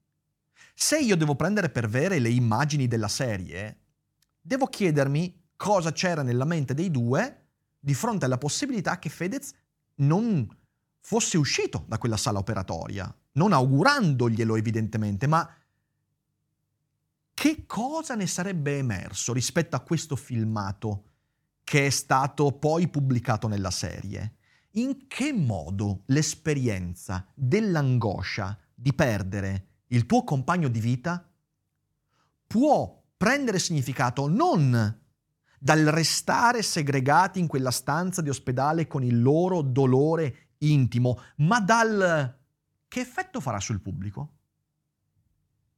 Se io devo prendere per vere le immagini della serie, devo chiedermi cosa c'era nella mente dei due di fronte alla possibilità che Fedez non fosse uscito da quella sala operatoria non augurandoglielo evidentemente, ma che cosa ne sarebbe emerso rispetto a questo filmato che è stato poi pubblicato nella serie? In che modo l'esperienza dell'angoscia di perdere il tuo compagno di vita può prendere significato non dal restare segregati in quella stanza di ospedale con il loro dolore intimo, ma dal... Che effetto farà sul pubblico?